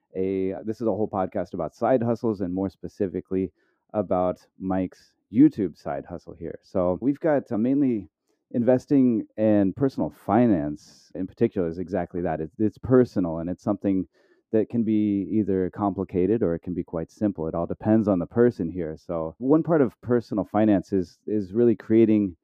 a this is a whole podcast about side hustles and more specifically about mike's youtube side hustle here so we've got uh, mainly investing and in personal finance in particular is exactly that it's, it's personal and it's something that can be either complicated or it can be quite simple it all depends on the person here so one part of personal finance is is really creating